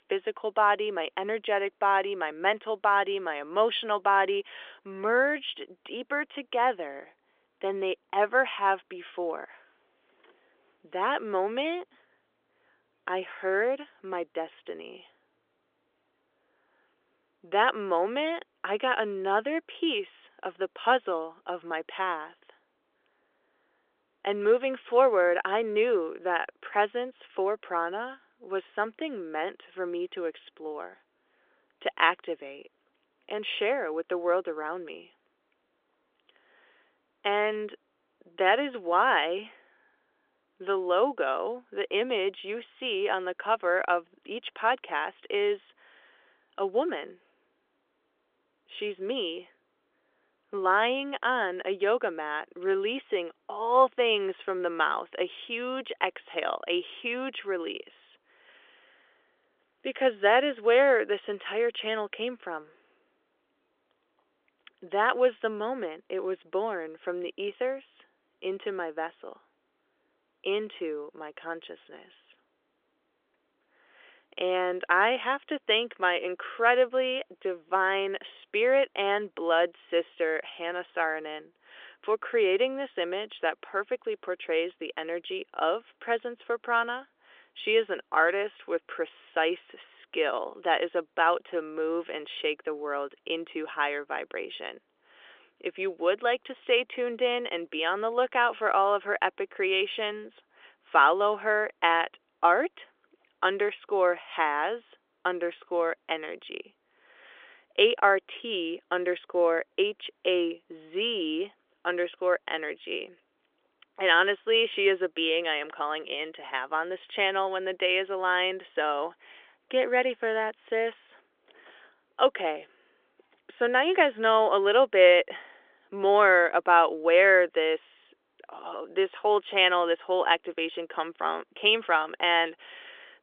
physical body, my energetic body, my mental body, my emotional body merged deeper together than they ever have before. That moment, I heard my destiny. That moment, I got another piece of the puzzle of my path, and moving forward I knew that Presence for Prana was something meant for me to explore, to activate, and share with the world around me. And that is why the logo, the image you see on the cover of each podcast is a woman. She's me lying on a yoga mat, releasing all things from the mouth, a huge exhale, a huge release. Because that is where this entire channel came from. That was the moment it was born from the ethers into my vessel, into my consciousness. And I have to thank my incredibly divine spirit and blood sister, Hannah Saarinen, for creating this image that perfectly portrays the energy of presence for prana. She is an artist with precise skill that is about to move and shake the world into higher vibration. If you would like to stay tuned in and be on the lookout for all of her epic creations, follow her at art underscore has underscore energy a-r-t underscore h-a-z underscore energy and honestly she is a being i am calling in to have on this channel when the day is aligned so get ready for that sis okay so now you guys know a little bit more about where this oh, this whole channel this whole activation come from came from and